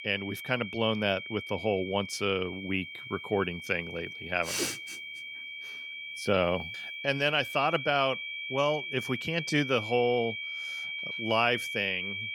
And we've kind of blown that with the whole once a week recording thing lately, haven't we? So, and then I thought about well, if we can't do the whole live thing,